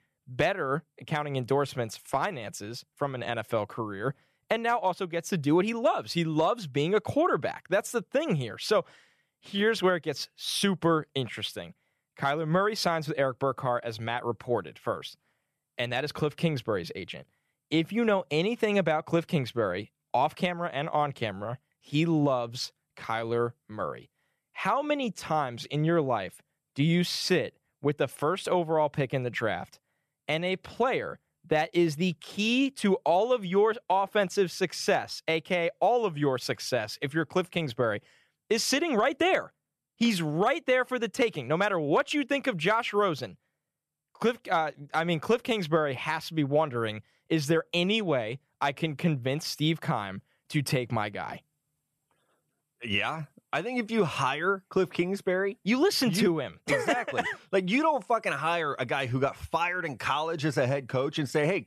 better accounting endorsements, finances from an NFL career, and now also gets to do what he loves. He loves being a quarterback. That's the thing here. So here's where it gets super interesting. Kyler Murray signs with Eric Burkhart, as Matt reported first, and that is Cliff Kingsbury's agent. If you know anything about Cliff Kingsbury, off camera and on camera, he loves Kyler Murray. How many times in your life do you sit? With the first overall pick in the draft and a player that is the key to all of your offensive success, AKA all of your success, if you're Cliff Kingsbury, is sitting right there. He's right there for the taking, no matter what you think of Josh Rosen. Cliff, uh, I mean, Cliff Kingsbury has to be wondering is there any way I can convince Steve Kime to take my guy? Yeah. I think if you hire Cliff Kingsbury, you listen you, to him exactly. Like you don't fucking hire a guy who got fired in college as a head coach and say, "Hey,